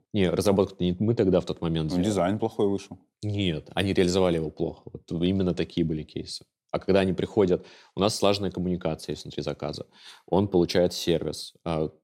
Нет, разработку -то не мы тогда в тот момент ну, дизайн плохой вышел. Нет, они реализовали его плохо. Вот именно такие были кейсы. А когда они приходят, у нас слаженная коммуникация есть внутри заказа. Он получает сервис.